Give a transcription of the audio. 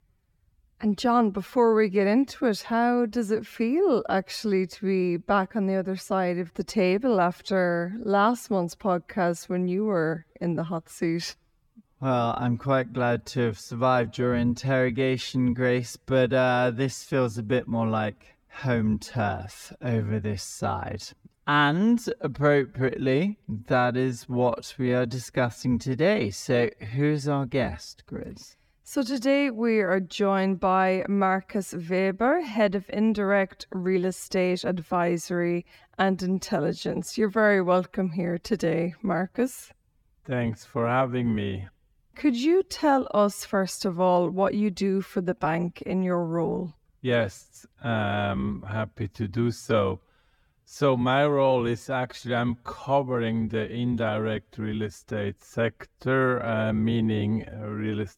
And John, before we get into it, how does it feel actually to be back on the other side of the table after last month's podcast when you were in the hot seat? Well, I'm quite glad to have survived your interrogation, Grace, but uh, this feels a bit more like home turf over this side. And appropriately, that is what we are discussing today. So who's our guest, Grizz? So today we are joined by Marcus Weber, Head of indirect Real Estate Advisory and Intelligence. You're very welcome here today, Marcus. Thanks for having me. Could you tell us first of all, what you do for the bank in your role? Yes, I happy to do so. So my role is actually I'm covering the indirect real estate sector, uh, meaning real